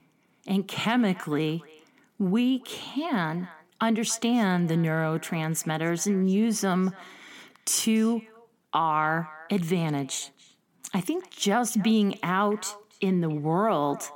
and chemically we can understand the neurotransmitters and use them. To our advantage, I think just being out in the world